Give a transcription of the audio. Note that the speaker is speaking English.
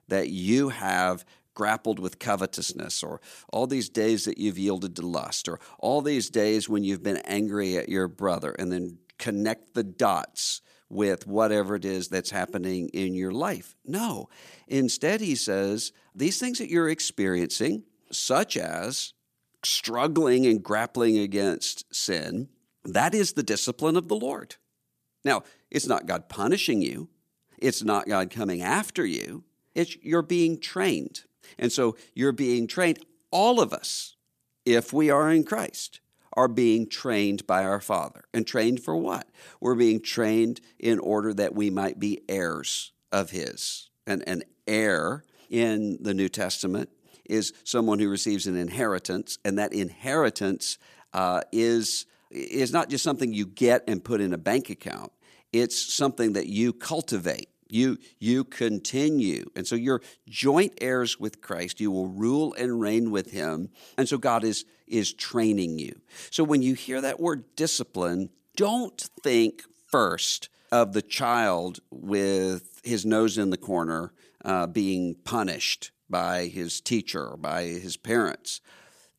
that you have grappled with covetousness, or all these days that you've yielded to lust, or all these days when you've been angry at your brother, and then connect the dots with whatever it is that's happening in your life. No. Instead, he says, these things that you're experiencing. Such as struggling and grappling against sin, that is the discipline of the Lord. Now, it's not God punishing you, it's not God coming after you, it's you're being trained. And so you're being trained. All of us, if we are in Christ, are being trained by our Father. And trained for what? We're being trained in order that we might be heirs of His. And an heir in the New Testament. Is someone who receives an inheritance, and that inheritance uh, is is not just something you get and put in a bank account. It's something that you cultivate. You, you continue, and so you're joint heirs with Christ. You will rule and reign with Him, and so God is is training you. So when you hear that word discipline, don't think first of the child with his nose in the corner uh, being punished. By his teacher, or by his parents,